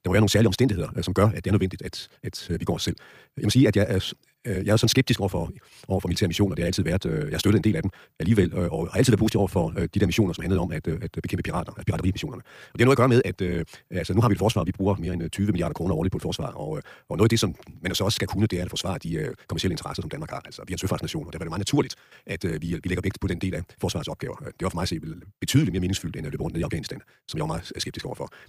der må være nogle særlige omstændigheder, øh, som gør, at det er nødvendigt, at, at øh, vi går os selv. Jeg må sige, at jeg er, jeg er sådan skeptisk over for, over for militære missioner, det har jeg altid været, jeg har støttet en del af dem alligevel og har altid været positiv over for de der missioner, som handlede om at, at bekæmpe pirater, altså pirateri Og det har noget at gøre med, at altså, nu har vi et forsvar, og vi bruger mere end 20 milliarder kroner årligt på et forsvar. Og... Og noget af det, som man jo så også skal kunne, det er at forsvare de øh, kommersielle interesser, som Danmark har. Altså, vi er en søfartsnation, og der er det jo meget naturligt, at øh, vi, vi lægger vægt på den del af forsvarets opgaver. Øh, det var for mig at se betydeligt mere meningsfyldt end at løbe rundt ned i Afghanistan, som jeg er meget skeptisk overfor.